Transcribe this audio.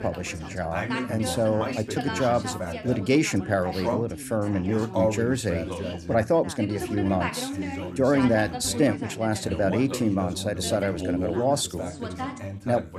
job. And so I took a job as a litigation paralegal at a firm in Newark, New Jersey, what I thought was going to be a few months. During that stint, which lasted about 18 months, I decided I was going to go to law school. Now,